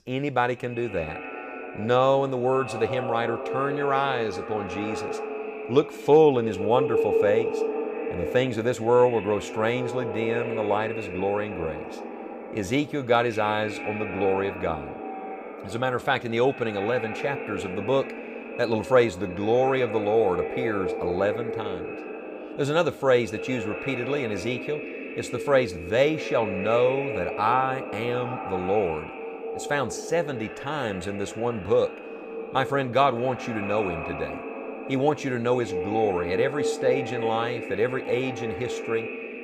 Anybody can do that. No, in the words of the hymn writer, turn your eyes upon Jesus, look full in His wonderful face, and the things of this world will grow strangely dim in the light of His glory and grace. Ezekiel got his eyes on the glory of God. As a matter of fact, in the opening 11 chapters of the book, that little phrase, the glory of the Lord, appears 11 times. There's another phrase that's used repeatedly in Ezekiel. It's the phrase, they shall know that I am the Lord. It's found seventy times in this one book. My friend, God wants you to know him today. He wants you to know his glory. At every stage in life, at every age in history,